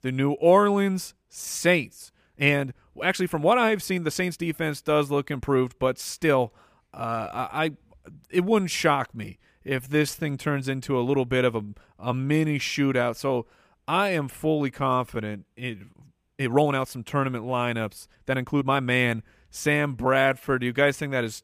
the New Orleans Saints. And actually, from what I've seen, the Saints defense does look improved, but still, uh, I it wouldn't shock me if this thing turns into a little bit of a, a mini shootout so i am fully confident in, in rolling out some tournament lineups that include my man sam bradford do you guys think that is